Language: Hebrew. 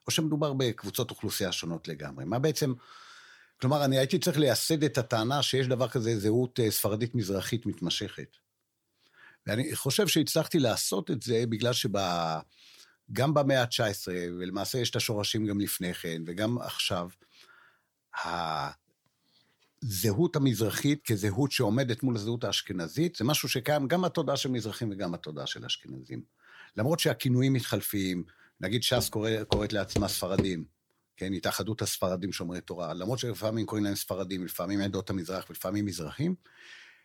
או שמדובר בקבוצות אוכלוסייה שונות לגמרי? מה בעצם... כלומר, אני הייתי צריך לייסד את הטענה שיש דבר כזה זהות uh, ספרדית-מזרחית מתמשכת. ואני חושב שהצלחתי לעשות את זה בגלל שגם במאה ה-19, ולמעשה יש את השורשים גם לפני כן, וגם עכשיו, זהות המזרחית כזהות שעומדת מול הזהות האשכנזית, זה משהו שקיים גם בתודעה של מזרחים וגם בתודעה של אשכנזים. למרות שהכינויים מתחלפים, נגיד ש"ס קוראת לעצמה ספרדים, כן, התאחדות הספרדים שומרי תורה, למרות שלפעמים קוראים להם ספרדים, לפעמים עדות המזרח ולפעמים מזרחים,